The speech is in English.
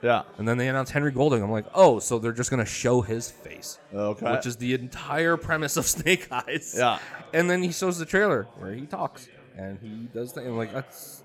Yeah. And then they announce Henry Golding. I'm like, oh, so they're just going to show his face. Okay. Which is the entire premise of Snake Eyes. Yeah. And then he shows the trailer where he talks and he does. Things. I'm like, that's.